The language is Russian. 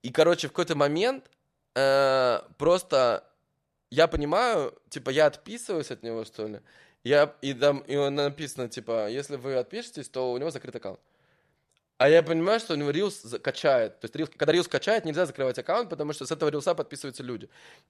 и, короче, в какой-то момент, просто я понимаю, типа, я отписываюсь от него, что ли, я, и там и написано, типа, если вы отпишетесь, то у него закрыт аккаунт, а я понимаю, что у него рилс качает, то есть когда Риус качает, нельзя закрывать аккаунт, потому что с этого Риуса подписываются люди.